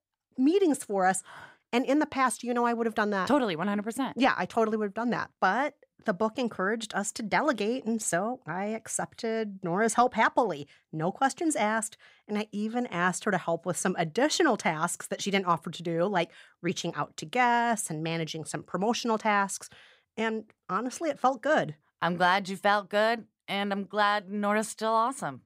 meetings for us. And in the past, you know, I would have done that. Totally, one hundred percent. Yeah, I totally would have done that. But the book encouraged us to delegate and so i accepted nora's help happily no questions asked and i even asked her to help with some additional tasks that she didn't offer to do like reaching out to guests and managing some promotional tasks and honestly it felt good i'm mm-hmm. glad you felt good and i'm glad nora's still awesome